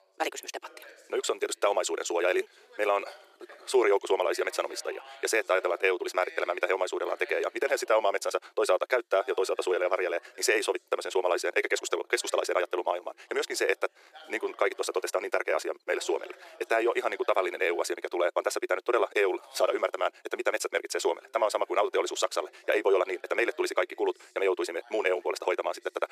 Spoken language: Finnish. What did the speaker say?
välikysymysdebattia? No yksi on tietysti tämä omaisuuden suoja, eli mm. meillä on Suuri joukko suomalaisia metsänomistajia. Ja se, että ajatellaan, että EU tulisi määrittelemään, mitä he omaisuudellaan tekee ja miten he sitä omaa metsänsä toisaalta käyttää ja toisaalta suojelee ja varjelee, niin se ei sovi tämmöiseen suomalaiseen eikä keskustelu, keskustalaiseen ajattelumaailmaan. Ja myöskin se, että niin kuin kaikki tuossa totesivat, tämä on niin tärkeä asia meille Suomelle, että tämä ei ole ihan niin kuin tavallinen EU-asia, mikä tulee, vaan tässä pitää nyt todella EU saada ymmärtämään, että mitä metsät merkitsee Suomelle. Tämä on sama kuin autoteollisuus Saksalle, ja ei voi olla niin, että meille tulisi kaikki kulut, ja me joutuisimme muun EU-puolesta hoitamaan sitten tätä